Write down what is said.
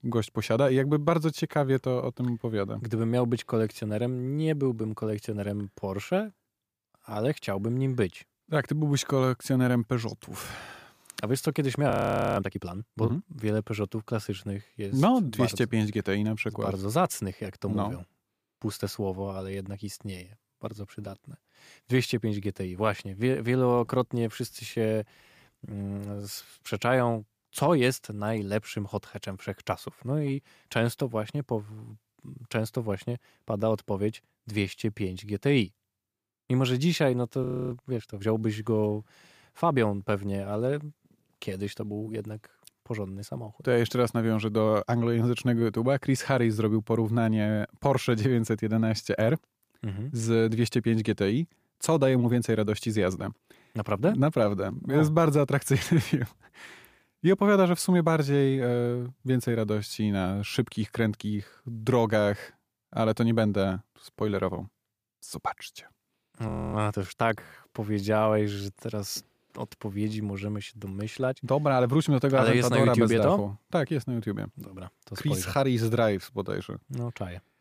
gość posiada i jakby bardzo ciekawie to o tym opowiada. Gdybym miał być kolekcjonerem, nie byłbym kolekcjonerem Porsche, ale chciałbym nim być. Tak, ty byłbyś kolekcjonerem Peugeotów. A wiesz to kiedyś miałem taki plan, bo mhm. wiele Peugeotów klasycznych jest... No, 205 bardzo, GTI na przykład. Bardzo zacnych, jak to no. mówią. Puste słowo, ale jednak istnieje. Bardzo przydatne. 205 GTI, właśnie. Wie, wielokrotnie wszyscy się mm, sprzeczają co jest najlepszym hot hatchem wszechczasów. No i często właśnie po, często właśnie pada odpowiedź 205 GTI. Mimo, że dzisiaj, no to wiesz, to wziąłbyś go Fabian pewnie, ale kiedyś to był jednak porządny samochód. To ja jeszcze raz nawiążę do anglojęzycznego YouTube'a. Chris Harris zrobił porównanie Porsche 911 R mhm. z 205 GTI, co daje mu więcej radości z jazdy. Naprawdę? Naprawdę. Jest A... bardzo atrakcyjny film. I opowiada, że w sumie bardziej y, więcej radości na szybkich, krętkich drogach, ale to nie będę spoilerował. Zobaczcie. A, to już tak powiedziałeś, że teraz odpowiedzi możemy się domyślać. Dobra, ale wróćmy do tego, Ale jest YouTubie To. Drachu. Tak, jest na YouTubie. Dobra. To Chris spojrzę. Harris Drives, bodajże. No czaję.